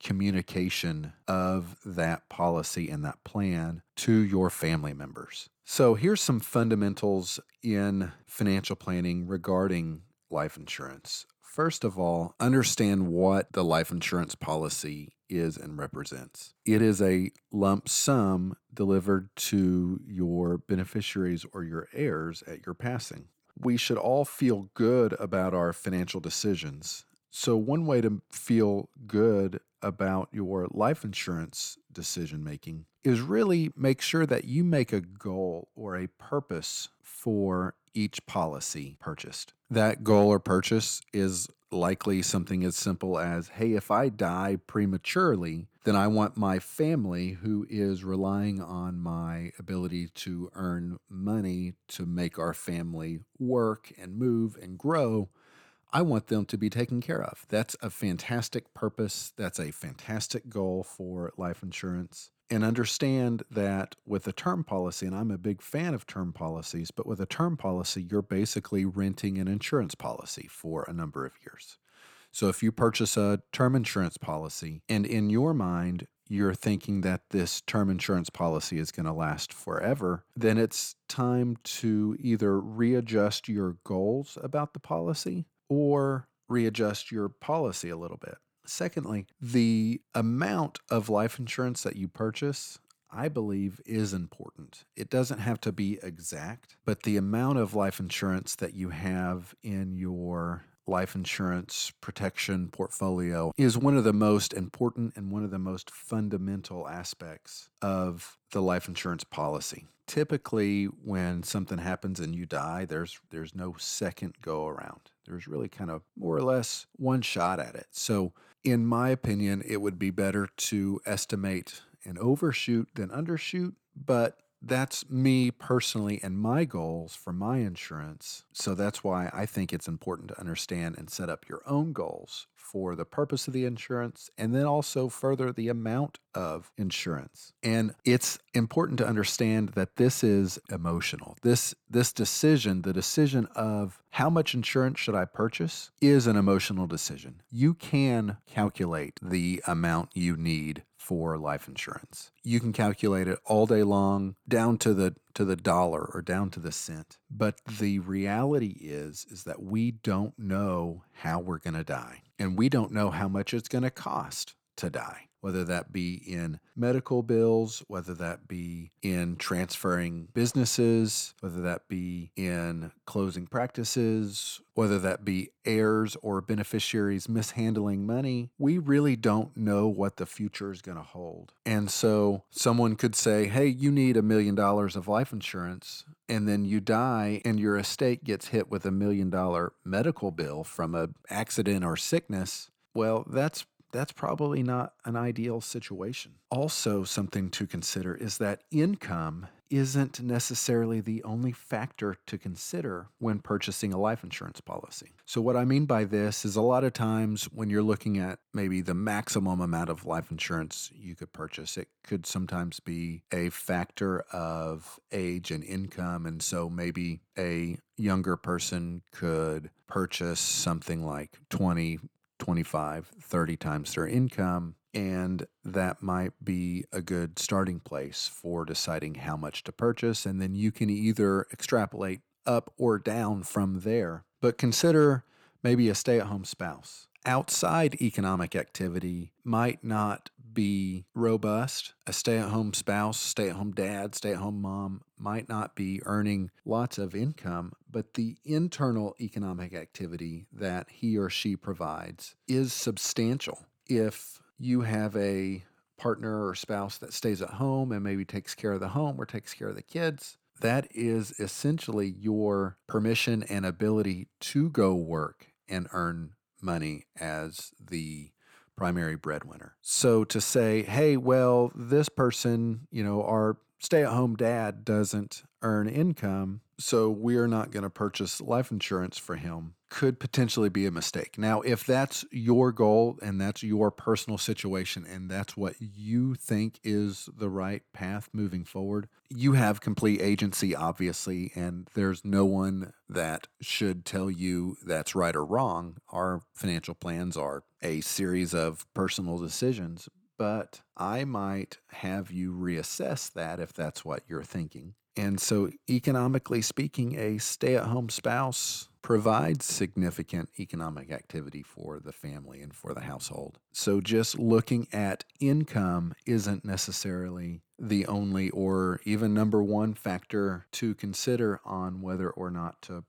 communication of that policy and that plan to your family members. So, here's some fundamentals in financial planning regarding life insurance. First of all, understand what the life insurance policy is and represents it is a lump sum delivered to your beneficiaries or your heirs at your passing. We should all feel good about our financial decisions. So, one way to feel good about your life insurance decision making is really make sure that you make a goal or a purpose for each policy purchased. That goal or purchase is likely something as simple as hey, if I die prematurely, then I want my family, who is relying on my ability to earn money to make our family work and move and grow. I want them to be taken care of. That's a fantastic purpose. That's a fantastic goal for life insurance. And understand that with a term policy, and I'm a big fan of term policies, but with a term policy, you're basically renting an insurance policy for a number of years. So if you purchase a term insurance policy, and in your mind, you're thinking that this term insurance policy is going to last forever, then it's time to either readjust your goals about the policy. Or readjust your policy a little bit. Secondly, the amount of life insurance that you purchase, I believe, is important. It doesn't have to be exact, but the amount of life insurance that you have in your Life insurance protection portfolio is one of the most important and one of the most fundamental aspects of the life insurance policy. Typically, when something happens and you die, there's there's no second go-around. There's really kind of more or less one shot at it. So in my opinion, it would be better to estimate an overshoot than undershoot, but that's me personally and my goals for my insurance. So that's why I think it's important to understand and set up your own goals for the purpose of the insurance and then also further the amount of insurance. And it's important to understand that this is emotional. This, this decision, the decision of how much insurance should I purchase, is an emotional decision. You can calculate the amount you need for life insurance. You can calculate it all day long down to the to the dollar or down to the cent. But the reality is is that we don't know how we're going to die and we don't know how much it's going to cost to die. Whether that be in medical bills, whether that be in transferring businesses, whether that be in closing practices, whether that be heirs or beneficiaries mishandling money, we really don't know what the future is going to hold. And so someone could say, hey, you need a million dollars of life insurance, and then you die, and your estate gets hit with a million dollar medical bill from an accident or sickness. Well, that's that's probably not an ideal situation. Also, something to consider is that income isn't necessarily the only factor to consider when purchasing a life insurance policy. So, what I mean by this is a lot of times when you're looking at maybe the maximum amount of life insurance you could purchase, it could sometimes be a factor of age and income. And so, maybe a younger person could purchase something like 20. 25, 30 times their income. And that might be a good starting place for deciding how much to purchase. And then you can either extrapolate up or down from there. But consider maybe a stay at home spouse. Outside economic activity might not be robust. A stay at home spouse, stay at home dad, stay at home mom might not be earning lots of income, but the internal economic activity that he or she provides is substantial. If you have a partner or spouse that stays at home and maybe takes care of the home or takes care of the kids, that is essentially your permission and ability to go work and earn. Money as the primary breadwinner. So to say, hey, well, this person, you know, our stay at home dad doesn't earn income, so we are not going to purchase life insurance for him. Could potentially be a mistake. Now, if that's your goal and that's your personal situation and that's what you think is the right path moving forward, you have complete agency, obviously, and there's no one that should tell you that's right or wrong. Our financial plans are a series of personal decisions, but I might have you reassess that if that's what you're thinking. And so, economically speaking, a stay at home spouse. Provides significant economic activity for the family and for the household. So, just looking at income isn't necessarily the only or even number one factor to consider on whether or not to